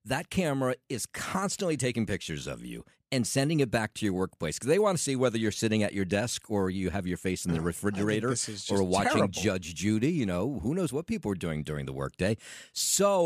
that camera is constantly taking pictures of you and sending it back to your workplace because they want to see whether you're sitting at your desk or you have your face in the refrigerator I think this is just or watching terrible. Judge Judy. You know who knows what people are doing during the workday. So.